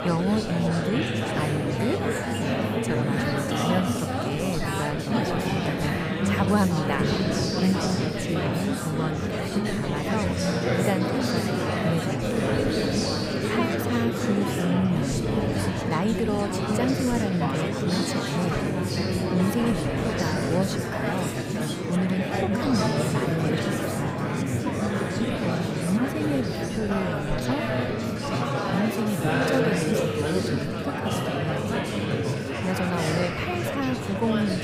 영어인 듯 아닌 듯예 이처럼 아주 자연스럽게 녹아 들어가실 수 있다고 자부합니다. 네, 0027님, 응원 가득 담아서 2단 독서대 보내드릴게요. 8490님, 나이 들어 직장 생활하는 게 만만치 않네요. 인생의 목표가 무엇일까요? 오늘은 행복한 일이 많으면 좋겠어요. 어, 인생의 목표를 넘어서, 어, 인생의 목적에 대해서도 좀 생각하게 되네요. 그나저나 오늘